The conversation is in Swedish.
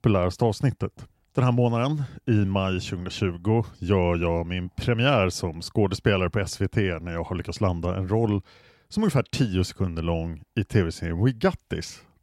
avsnittet. Den här månaden, i maj 2020, gör jag min premiär som skådespelare på SVT när jag har lyckats landa en roll som är ungefär 10 sekunder lång i tv-serien We Got This,